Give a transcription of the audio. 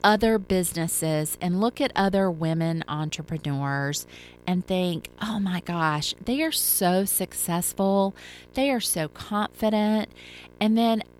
other businesses and look at other women entrepreneurs and think oh my gosh they are so successful they are so confident and then